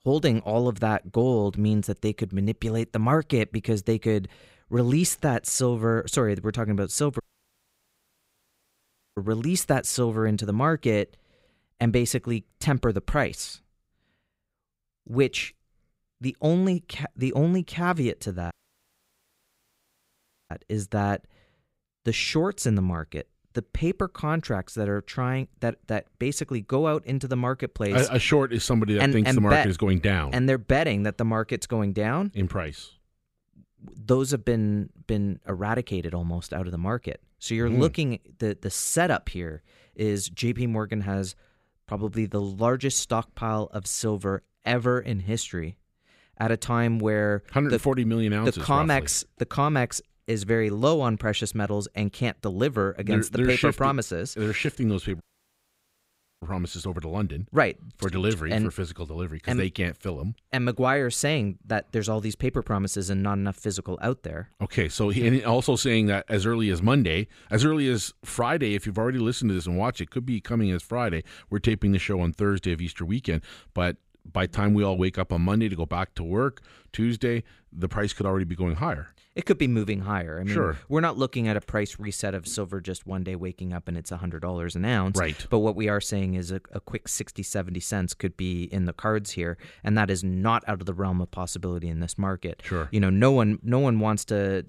holding all of that gold means that they could manipulate the market because they could release that silver sorry we're talking about silver release that silver into the market and basically temper the price which the only, ca- the only caveat to that is that the shorts in the market, the paper contracts that are trying, that, that basically go out into the marketplace. A, a short is somebody that and, thinks and the bet- market is going down. And they're betting that the market's going down in price. Those have been, been eradicated almost out of the market. So you're mm. looking at the, the setup here is JP Morgan has probably the largest stockpile of silver ever in history at a time where 140 the, million ounces, the COMEX roughly. the COMEX is very low on precious metals and can't deliver against they're, they're the paper shifting, promises. They're shifting those paper promises over to London Right. for delivery and, for physical delivery because they can't fill them. And Maguire's saying that there's all these paper promises and not enough physical out there. Okay, so he, and he also saying that as early as Monday, as early as Friday if you've already listened to this and watched, it could be coming as Friday. We're taping the show on Thursday of Easter weekend, but by the time we all wake up on monday to go back to work tuesday the price could already be going higher it could be moving higher i mean sure we're not looking at a price reset of silver just one day waking up and it's a hundred dollars an ounce right but what we are saying is a, a quick 60-70 cents could be in the cards here and that is not out of the realm of possibility in this market sure you know no one no one wants to